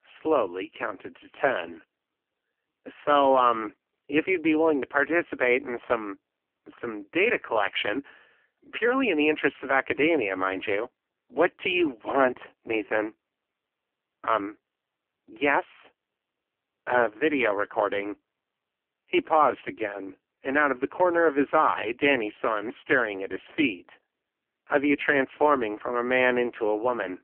slowly counted to ten. So, um, if you'd be willing to participate in some. some data collection, purely in the interests of academia, mind you, what do you want, Nathan? Um, yes. A video recording. He paused again, and out of the corner of his eye, Danny saw him staring at his feet. Of you transforming from a man into a woman.